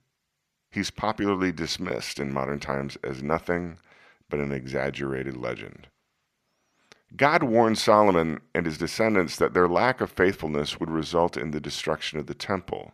he's popularly dismissed in modern times as nothing but an exaggerated legend. God warned Solomon and his descendants that their lack of faithfulness would result in the destruction of the temple